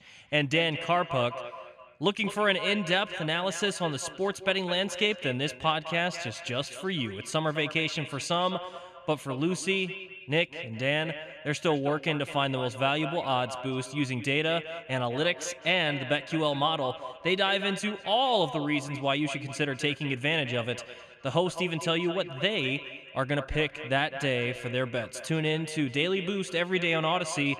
and Dan Karpuck. Looking for an in-depth analysis on the sports betting landscape, then this podcast is just for you. It's summer vacation for some, but for Lucy nick and dan they're still working to find the most valuable odds boost using data analytics and the betql model they dive into all of the reasons why you should consider taking advantage of it the hosts even tell you what they are going to pick that day for their bets tune in to daily boost every day on odyssey